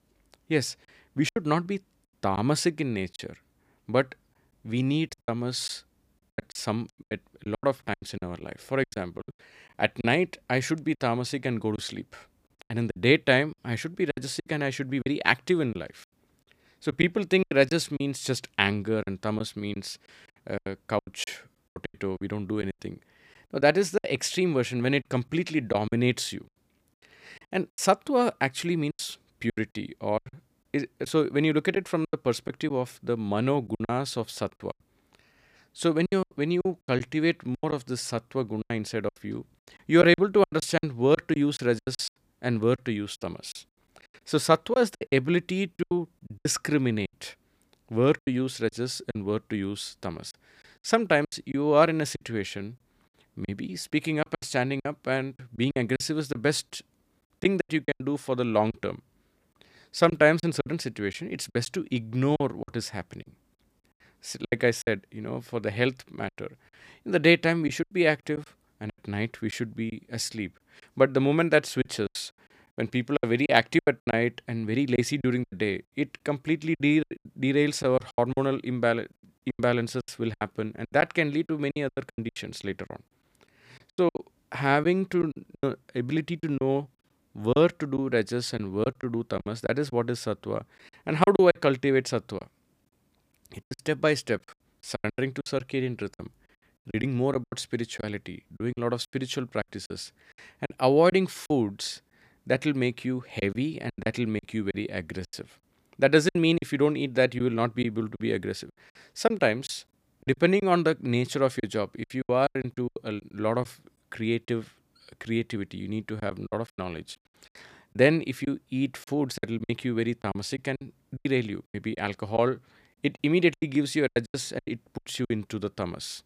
Yes, we should not be tamasic in nature, but we need tamas at some, a at lot of times in our life. for example, at night i should be tamasik and go to sleep. and in the daytime i should be rajasik and i should be very active in life. so people think rajas means just anger and tamas means uh, couch, potato, we don't do anything. now that is the extreme version when it completely dominates you. and satwa actually means purity or is, so when you look at it from the perspective of the mano gunas of satwa, so when you, when you cultivate more of the sattva guna inside of you, you are able to understand where to use rajas and where to use tamas. so sattva is the ability to discriminate where to use rajas and where to use tamas. sometimes you are in a situation, maybe speaking up and standing up and being aggressive is the best thing that you can do for the long term. sometimes in certain situations it's best to ignore what is happening like i said you know for the health matter in the daytime we should be active and at night we should be asleep but the moment that switches when people are very active at night and very lazy during the day it completely der- derails our hormonal imbal- imbalances will happen and that can lead to many other conditions later on so having to know ability to know where to do rajas and where to do tamas that is what is satwa and how do i cultivate satwa it is step by step surrendering to circadian rhythm, reading more about spirituality, doing a lot of spiritual practices, and avoiding foods that will make you heavy and that will make you very aggressive. That doesn't mean if you don't eat that, you will not be able to be aggressive. Sometimes, depending on the nature of your job, if you are into a lot of creative creativity, you need to have a lot of knowledge. Then if you eat foods that will make you very tamasic and derail you, maybe alcohol. It immediately gives you a rajas and it puts you into the tamas.